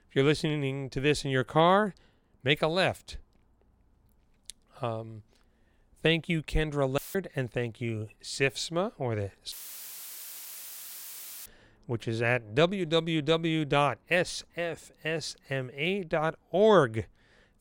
if you're listening to this in your car, make a left. Um,. Thank you, Kendra Leonard, and thank you, SIFSMA, or the Silent which is at www.sfsma.org.